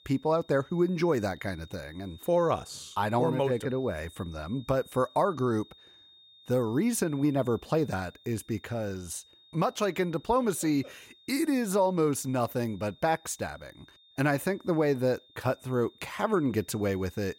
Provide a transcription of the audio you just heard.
people out there who enjoy that kind of thing. And for us, I don't want to take of- it away from them. But for our group, the reason we never play that is because, much like in diplomacy, it is almost nothing but backstabbing. And I think the way that Cutthroat Cavern gets away with it